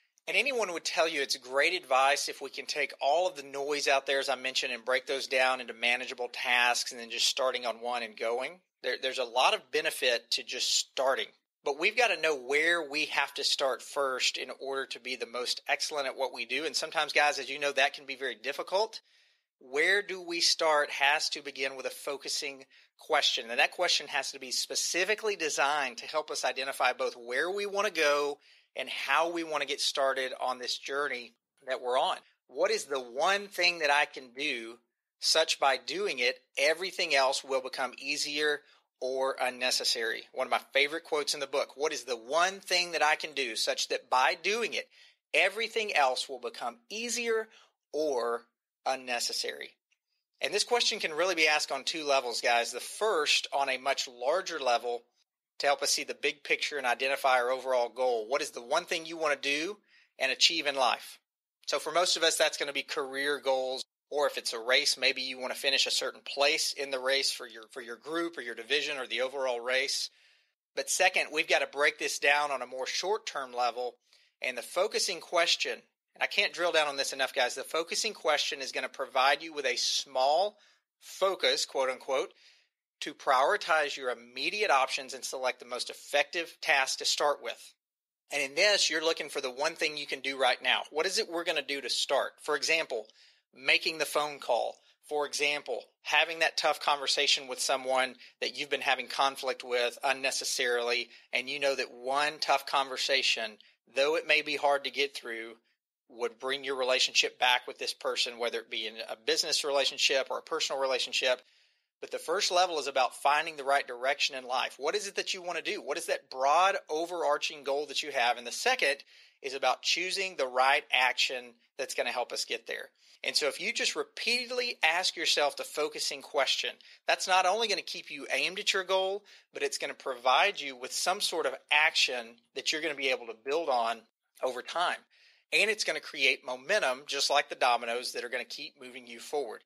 And anyone would tell you it's great advice if we can take all of the noise out there, as I mentioned, and break those down into manageable tasks and then just starting on one and going. There, there's a lot of benefit to just starting, but we've gotta know where we have to start first in order to be the most excellent at what we do. And sometimes, guys, as you know, that can be very difficult. Where do we start has to begin with a focusing question. And that question has to be specifically designed to help us identify both where we want to go and how we want to get started on this journey that we're on. What is the one thing that I can do such by doing it everything else will become easier or unnecessary. One of my favorite quotes in the book, what is the one thing that I can do such that by doing it everything else will become easier or unnecessary and this question can really be asked on two levels guys the first on a much larger level to help us see the big picture and identify our overall goal what is the one thing you want to do and achieve in life so for most of us that's going to be career goals or if it's a race maybe you want to finish a certain place in the race for your for your group or your division or the overall race but second we've got to break this down on a more short-term level and the focusing question and I can't drill down on this enough, guys. The focusing question is going to provide you with a small focus, quote unquote, to prioritize your immediate options and select the most effective task to start with. And in this, you're looking for the one thing you can do right now. What is it we're going to do to start? For example, making the phone call. For example, having that tough conversation with someone that you've been having conflict with unnecessarily. And you know that one tough conversation, though it may be hard to get through, would bring your relationship back with this person, whether it be in a business relationship or a personal relationship. But the first level is about finding the right direction in life. What is it that you want to do? What is that broad, overarching goal that you have? And the second is about choosing the right action that's going to help us get there. And so if you just repeatedly ask yourself the focusing question, that's not only going to keep you aimed at your goal, but it's going to provide you with some sort of action that you're going to be able to build on over time. And it's going to create momentum, just like the dominoes that are going to keep moving you forward.